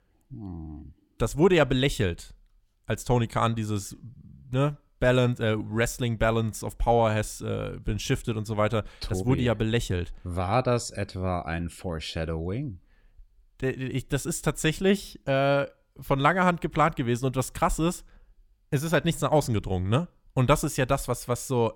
Das wurde ja belächelt als Tony Khan dieses ne, Balance, äh, Wrestling Balance of Power has äh, been shifted und so weiter. Tobi, das wurde ja belächelt. War das etwa ein Foreshadowing? Das ist tatsächlich äh, von langer Hand geplant gewesen. Und was krass ist, es ist halt nichts nach außen gedrungen. ne? Und das ist ja das, was, was so